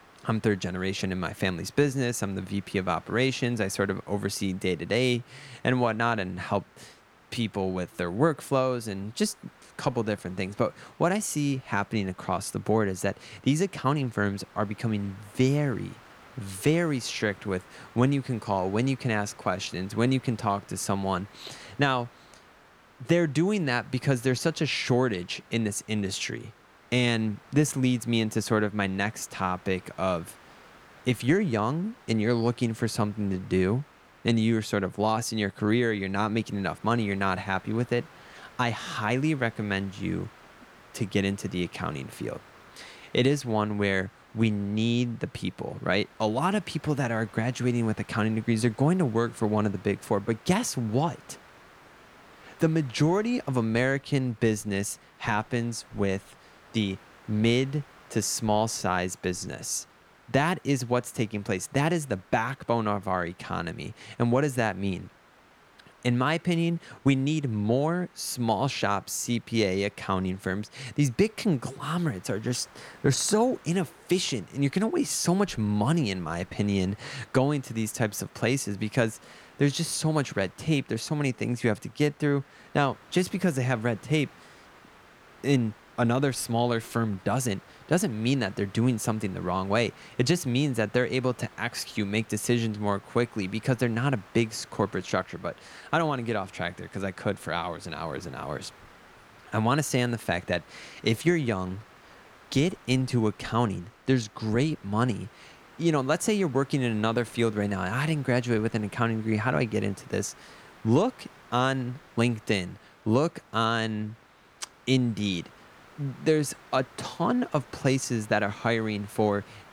I'm third generation in my family's business. I'm the VP of operations, I sort of oversee day to day and whatnot and help people with their workflows and just a couple of different things. But what I see happening across the board is that these accounting firms are becoming very very strict with when you can call, when you can ask questions, when you can talk to someone. Now, they're doing that because there's such a shortage in this industry. And this leads me into sort of my next topic of if you're young and you're looking for something to do, and you're sort of lost in your career, you're not making enough money, you're not happy with it. I highly recommend you to get into the accounting field. It is one where we need the people, right? A lot of people that are graduating with accounting degrees are going to work for one of the big four. But guess what? The majority of American business happens with the mid to small size business that is what's taking place that is the backbone of our economy and what does that mean in my opinion we need more small shops cpa accounting firms these big conglomerates are just they're so inefficient and you're going to waste so much money in my opinion going to these types of places because there's just so much red tape there's so many things you have to get through now just because they have red tape in another smaller firm doesn't, doesn't mean that they're doing something the wrong way. it just means that they're able to execute, make decisions more quickly because they're not a big corporate structure. but i don't want to get off track there because i could for hours and hours and hours. i want to say on the fact that if you're young, get into accounting. there's great money. you know, let's say you're working in another field right now. i didn't graduate with an accounting degree. how do i get into this? look on linkedin. look on indeed. There's a ton of places that are hiring for